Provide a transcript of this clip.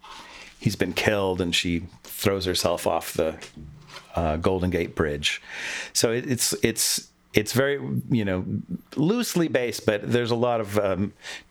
he's been killed, and she throws herself off the uh, Golden Gate Bridge. So it, it's it's it's very you know loosely based, but there's a lot of um,